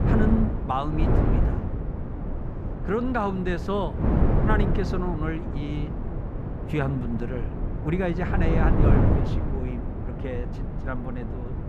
하는 마음이 듭니다. 그런 가운데서 하나님께서는 오늘 이 귀한 분들을 우리가 이제 한 해에 한열 분씩 모임 이렇게 지난번에도